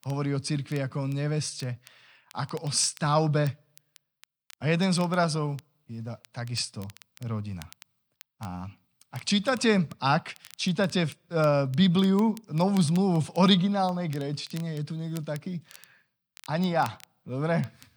Hovorí o cirkvi ako o neveste, ako o stavbe. A jeden z obrazov je takisto rodina. A ak čítate, ak čítate Bibliu novú zmluvu v originálnej grečtine, je tu niekto taký? Ani ja. Dobre,